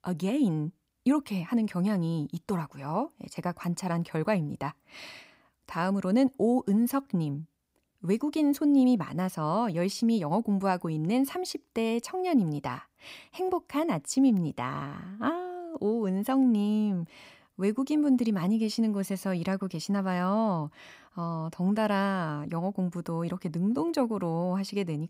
again 이렇게 하는 경향이 있더라고요. 제가 관찰한 결과입니다. 다음으로는 오은석님. 외국인 손님이 많아서 열심히 영어 공부하고 있는 30대 청년입니다. 행복한 아침입니다. 아, 오은성님. 외국인 분들이 많이 계시는 곳에서 일하고 계시나 봐요. 어, 덩달아 영어 공부도 이렇게 능동적으로 하시게